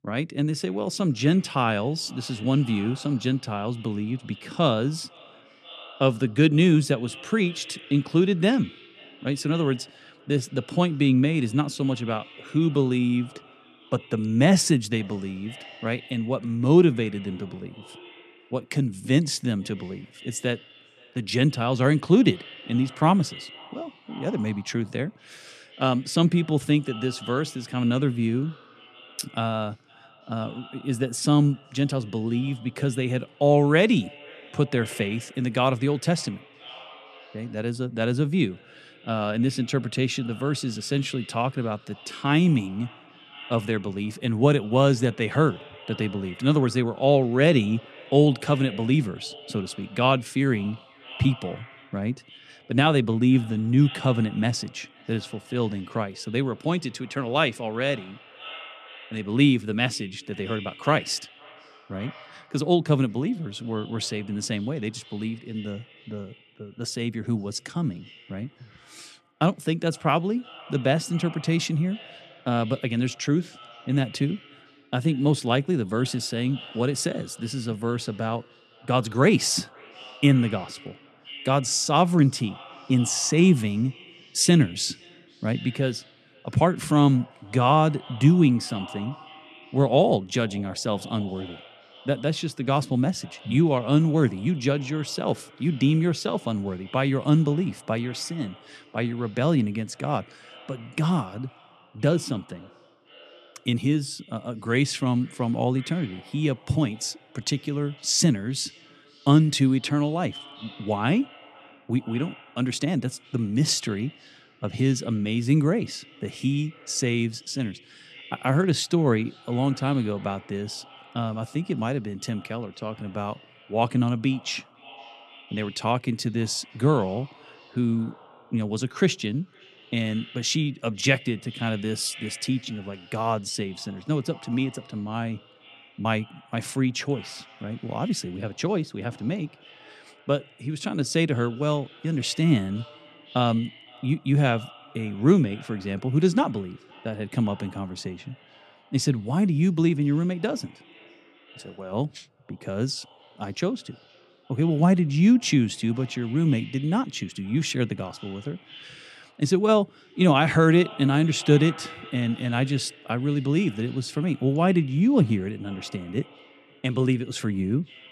right? And they say, well, some Gentiles, this is one view, some Gentiles believed because of the good news that was preached included them. right? So in other words, this, the point being made is not so much about who believed, but the message they believed, right, and what motivated them to believe, what convinced them to believe. It's that the Gentiles are included. In these promises. Well, yeah, there may be truth there. Um, some people think that this verse this is kind of another view uh, uh, is that some Gentiles believed because they had already put their faith in the God of the Old Testament. Okay, that is a, that is a view. Uh, in this interpretation, the verse is essentially talking about the timing of their belief and what it was that they heard that they believed. In other words, they were already old covenant believers, so to speak, God fearing people right but now they believe the new covenant message that is fulfilled in christ so they were appointed to eternal life already and they believe the message that they heard about christ right because old covenant believers were, were saved in the same way they just believed in the the the, the savior who was coming right mm-hmm. i don't think that's probably the best interpretation here uh, but again there's truth in that too i think most likely the verse is saying what it says this is a verse about god's grace in the gospel God's sovereignty in saving sinners, right? Because apart from God doing something, we're all judging ourselves unworthy. That, that's just the gospel message. You are unworthy. You judge yourself. You deem yourself unworthy by your unbelief, by your sin, by your rebellion against God. But God does something in His uh, grace from, from all eternity, He appoints particular sinners. Unto eternal life. Why? We we don't understand. That's the mystery of His amazing grace that He saves sinners. I, I heard a story a long time ago about this. Um, I think it might have been Tim Keller talking about walking on a beach, and they were talking to this girl who you know was a Christian, and but she objected to kind of this this teaching of like God saves sinners. No, it's up to me. It's up to my my my free choice right well obviously we have a choice we have to make but he was trying to say to her well you understand um you you have a roommate for example who does not believe that had come up in conversation he said why do you believe and your roommate doesn't he said well because i chose to okay well why did you choose to but your roommate did not choose to you shared the gospel with her and said, Well, you know, I heard it and I understood it and and I just I really believe that it was for me. Well, why did you hear it and understand it and believe it was for you?